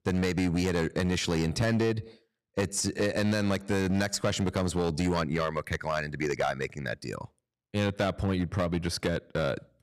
than maybe we had initially intended it's and then like the next question becomes well do you want yarmo keklin to be the guy making that deal and at that point you'd probably just get a